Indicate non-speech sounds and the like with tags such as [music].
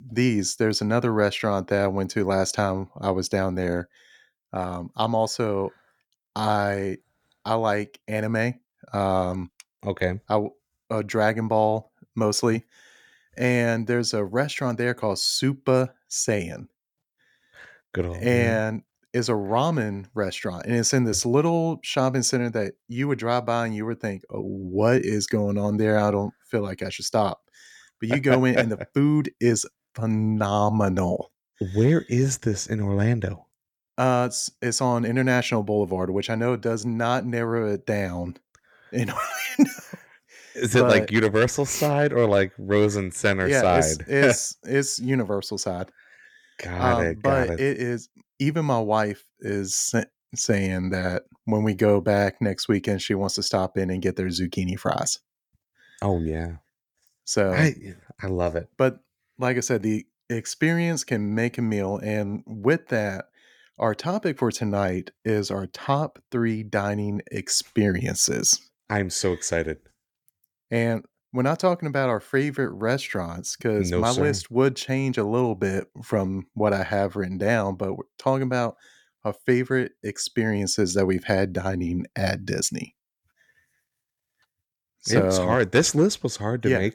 these, there's another restaurant that I went to last time I was down there. Um I'm also, I, I like anime. Um Okay, I a uh, Dragon Ball mostly, and there's a restaurant there called Super Saiyan. Good old and. Man. Is a ramen restaurant, and it's in this little shopping center that you would drive by and you would think, oh, "What is going on there?" I don't feel like I should stop, but you go in [laughs] and the food is phenomenal. Where is this in Orlando? Uh, it's, it's on International Boulevard, which I know does not narrow it down. In Orlando, [laughs] is it but, like Universal side or like Rosen Center yeah, side? It's it's, [laughs] it's Universal side. Got it. Uh, but got it. it is. Even my wife is saying that when we go back next weekend, she wants to stop in and get their zucchini fries. Oh, yeah. So I, I love it. But like I said, the experience can make a meal. And with that, our topic for tonight is our top three dining experiences. I'm so excited. And. We're not talking about our favorite restaurants because no, my sir. list would change a little bit from what I have written down, but we're talking about our favorite experiences that we've had dining at Disney. So, it was hard. This list was hard to yeah,